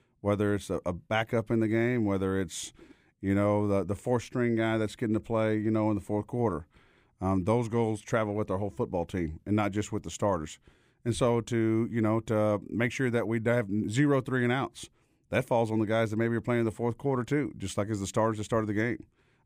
whether it's a, a backup in the game, whether it's you know the the fourth string guy that's getting to play, you know, in the fourth quarter. Um, those goals travel with our whole football team and not just with the starters. And so to you know to make sure that we have zero three and outs, that falls on the guys that maybe are playing in the fourth quarter too, just like as the starters that started the game.